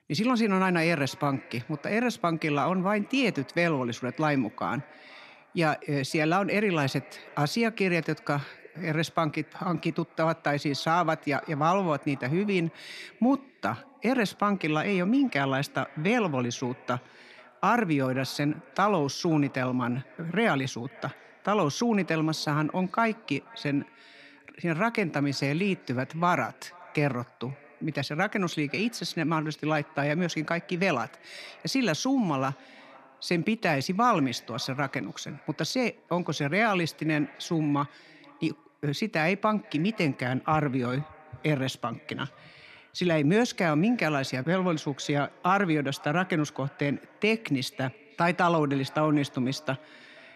niin silloin siinä on aina RS-pankki, mutta RS-pankilla on vain tietyt velvollisuudet lain mukaan. Ja siellä on erilaiset asiakirjat, jotka RS-pankit hankituttavat tai siis saavat ja, ja valvovat niitä hyvin, mutta RS-pankilla ei ole minkäänlaista velvollisuutta arvioida sen taloussuunnitelman realisuutta. Taloussuunnitelmassahan on kaikki sen, sen rakentamiseen liittyvät varat kerrottu, mitä se rakennusliike itse sinne mahdollisesti laittaa ja myöskin kaikki velat. Ja sillä summalla sen pitäisi valmistua sen rakennuksen, mutta se, onko se realistinen summa, niin sitä ei pankki mitenkään arvioi RS-pankkina. Sillä ei myöskään ole minkäänlaisia velvollisuuksia arvioida sitä rakennuskohteen teknistä tai taloudellista onnistumista,